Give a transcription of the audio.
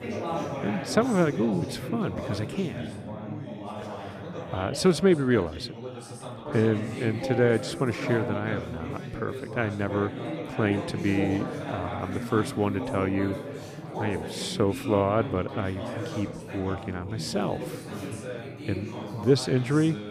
And some of it, I like, go, it's fun because I can. Uh, so it's made me realize it. And and today I just want to share that I am not perfect. I never claim to be. Uh, I'm the first one to tell you. I am so flawed, but I keep working on myself. And this injury